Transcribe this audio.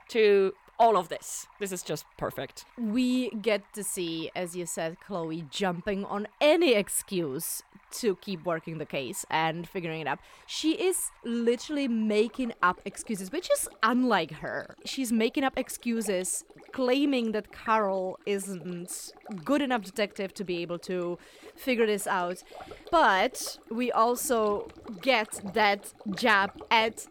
too all of this this is just perfect we get to see as you said chloe jumping on any excuse to keep working the case and figuring it up she is literally making up excuses which is unlike her she's making up excuses claiming that carol isn't good enough detective to be able to figure this out but we also get that jab at